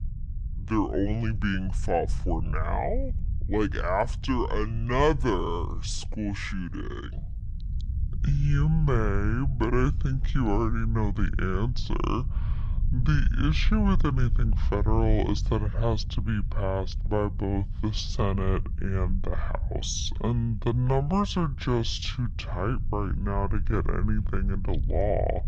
they're only being fought for now, like after another school shooting you may but i think you already know the answer the issue with anything federal is that it has to be passed by both the senate and the house and the numbers are just too tight right now to get anything into law